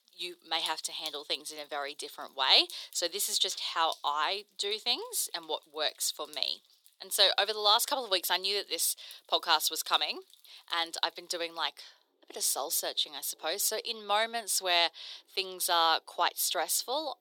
you may have to handle things in a very different way. So, this is just how I do things and what works for me. And so, over the last couple of weeks, I knew that this podcast was coming, and I've been doing like a bit of soul searching, I suppose. So, in moments where things are quite stressful,